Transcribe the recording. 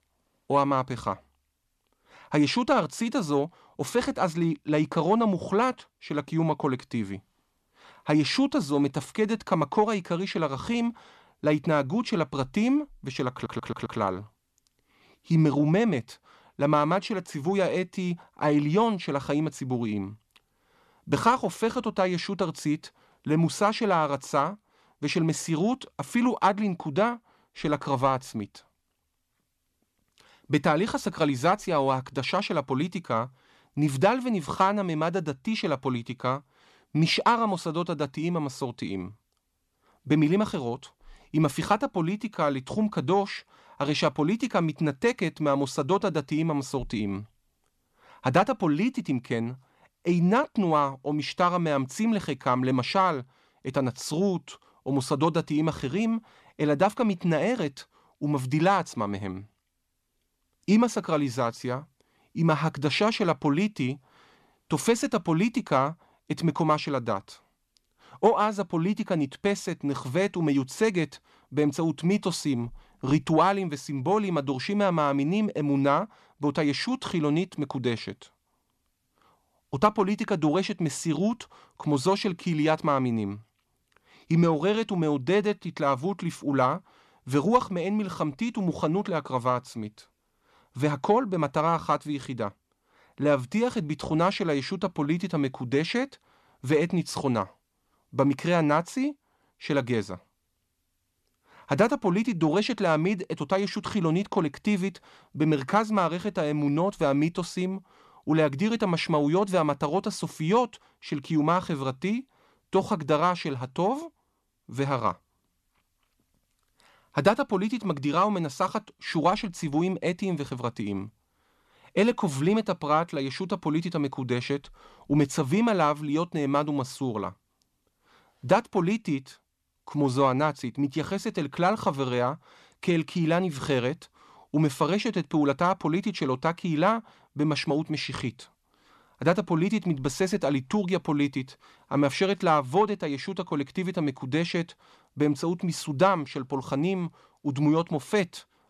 או המהפכה. הישות הארצית הזו הופכת אז לעיקרון המוחלט של הקיום הקולקטיבי. הישות הזו מתפקדת כמקור העיקרי של ערכים להתנהגות של הפרטים ושל הכלל. היא מרוממת למעמד של הציווי האתי העליון של החיים הציבוריים. בכך הופכת אותה ישות ארצית למושא של הערצה ושל מסירות אפילו עד לנקודה של הקרבה עצמית. בתהליך הסקרליזציה או ההקדשה של הפוליטיקה נבדל ונבחן הממד הדתי של הפוליטיקה משאר המוסדות הדתיים המסורתיים. במילים אחרות, עם הפיכת הפוליטיקה לתחום קדוש הרי שהפוליטיקה מתנתקת מהמוסדות הדתיים המסורתיים. הדת הפוליטית, אם כן, אינה תנועה או משטר המאמצים לחיקם, למשל, את הנצרות או מוסדות דתיים אחרים, אלא דווקא מתנערת ומבדילה עצמה מהם. עם הסקרליזציה, עם ההקדשה של הפוליטי, תופסת הפוליטיקה את מקומה של הדת. או אז הפוליטיקה נתפסת, נכווית ומיוצגת באמצעות מיתוסים, ריטואלים וסימבולים הדורשים מהמאמינים אמונה באותה ישות חילונית מקודשת. אותה פוליטיקה דורשת מסירות כמו זו של קהיליית מאמינים. היא מעוררת ומעודדת התלהבות לפעולה ורוח מעין מלחמתית ומוכנות להקרבה עצמית. והכל במטרה אחת ויחידה, להבטיח את ביטחונה של הישות הפוליטית המקודשת ואת ניצחונה. במקרה הנאצי של הגזע. הדת הפוליטית דורשת להעמיד את אותה ישות חילונית קולקטיבית במרכז מערכת האמונות והמיתוסים ולהגדיר את המשמעויות והמטרות הסופיות של קיומה החברתי תוך הגדרה של הטוב והרע. הדת הפוליטית מגדירה ומנסחת שורה של ציוויים אתיים וחברתיים. אלה כובלים את הפרט לישות הפוליטית המקודשת ומצווים עליו להיות נעמד ומסור לה. דת פוליטית, כמו זו הנאצית, מתייחסת אל כלל חבריה כאל קהילה נבחרת, ומפרשת את פעולתה הפוליטית של אותה קהילה במשמעות משיחית. הדת הפוליטית מתבססת על ליטורגיה פוליטית, המאפשרת לעבוד את הישות הקולקטיבית המקודשת באמצעות מיסודם של פולחנים ודמויות מופת